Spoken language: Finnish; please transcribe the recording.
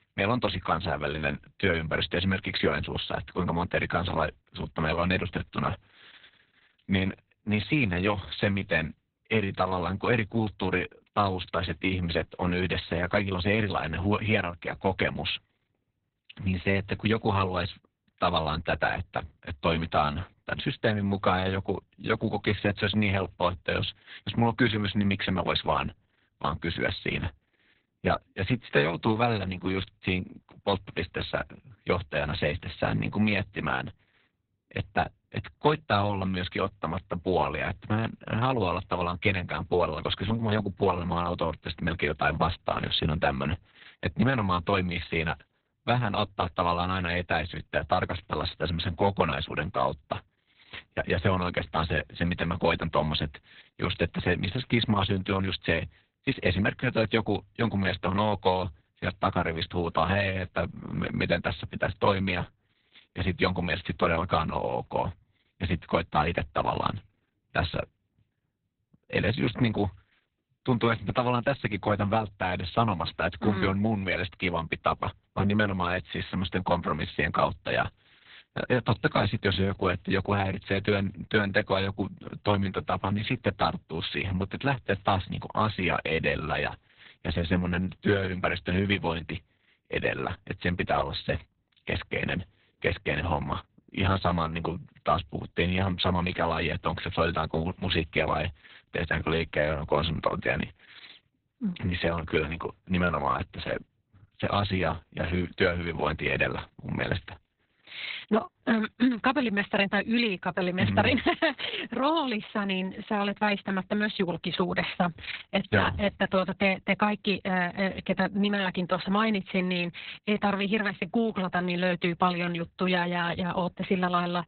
meillä on tosi kansainvälinen työympäristö esimerkiksi Joensuussa, että kuinka monta eri kansalaisuutta meillä on edustettuna, niin, niin siinä jo se, miten eri tavallaan kuin eri kulttuuritaustaiset ihmiset on yhdessä ja kaikilla on se erilainen hierarkiakokemus, niin se, että kun joku haluaisi tavallaan tätä, että, että, toimitaan tämän systeemin mukaan ja joku, joku kokisi se, että se olisi niin helppoa, että jos, jos mulla on kysymys, niin miksi mä voisin vaan, vaan, kysyä siinä. Ja, ja sitten sitä joutuu välillä niin kuin just siinä polttopisteessä johtajana seistessään niin kuin miettimään, että, että, koittaa olla myöskin ottamatta puolia. Että mä en, en, halua olla tavallaan kenenkään puolella, koska silloin kun mä jonkun puolella, mä oon automaattisesti melkein jotain vastaan, jos siinä on tämmöinen. Että nimenomaan toimii siinä, vähän ottaa tavallaan aina etäisyyttä ja tarkastella sitä semmoisen kokonaisuuden kautta. Ja, ja se on oikeastaan se, se miten mä koitan tuommoiset, just että se, missä skismaa syntyy, on just se, siis esimerkkinä toi, että joku, jonkun miestä on ok, sieltä takarivistä huutaa, hei, että me, miten tässä pitäisi toimia, ja sitten jonkun mielestä sit todellakaan on ok, ja sitten koittaa itse tavallaan tässä edes just niin kuin, tuntuu, että mä tavallaan tässäkin koitan välttää edes sanomasta, että kumpi mm. on mun mielestä kivampi tapa, vaan nimenomaan etsiä semmoisten kompromissien kautta ja, ja totta kai sitten, jos joku, että joku häiritsee työn, työntekoa, joku toimintatapa, niin sitten tarttuu siihen. Mutta lähtee taas niinku asia edellä ja, ja se semmoinen työympäristön hyvinvointi edellä. Että sen pitää olla se keskeinen, keskeinen homma. Ihan sama, niin kuin taas puhuttiin, niin ihan sama mikä laji, että onko se soitetaanko musiikkia vai tehdäänkö liikkeen, johon on niin, mm. niin se on kyllä niin kuin nimenomaan että se, se asia ja hy, työhyvinvointi edellä mun mielestä. No ähm, kapellimestarin tai yli kapellimestarin mm. roolissa, niin sä olet väistämättä myös julkisuudessa. Että, että tuota, te, te kaikki, äh, ketä nimelläkin tuossa mainitsin, niin ei tarvi hirveästi googlata, niin löytyy paljon juttuja ja, ja ootte sillä lailla